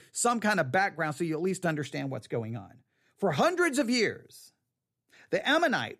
some kind of background so you at least understand what's going on for hundreds of years the